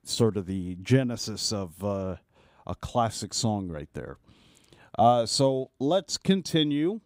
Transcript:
sort of the genesis of uh, a classic song right there. Uh, so, let's continue.